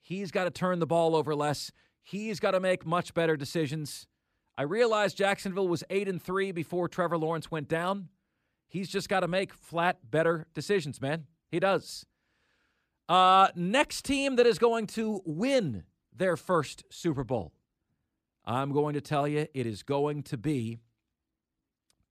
he's got to turn the ball over less. He's got to make much better decisions. I realize Jacksonville was eight and three before Trevor Lawrence went down. He's just got to make flat better decisions, man. He does. Uh, next team that is going to win their first Super Bowl, I'm going to tell you it is going to be